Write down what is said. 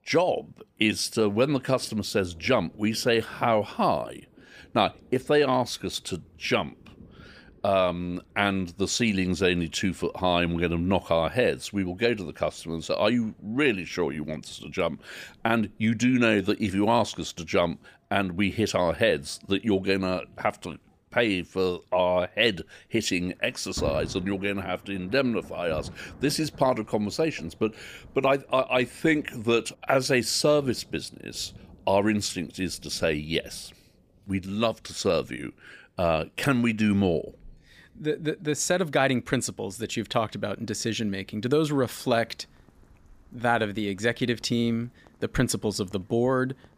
job, is to when the customer says jump, we say how high. Now, if they ask us to jump, um, and the ceiling's only two foot high, and we're going to knock our heads. We will go to the customer and say, Are you really sure you want us to jump? And you do know that if you ask us to jump and we hit our heads, that you're going to have to pay for our head hitting exercise and you're going to have to indemnify us. This is part of conversations. But, but I, I, I think that as a service business, our instinct is to say, Yes, we'd love to serve you. Uh, can we do more? The, the the set of guiding principles that you've talked about in decision making do those reflect that of the executive team, the principles of the board,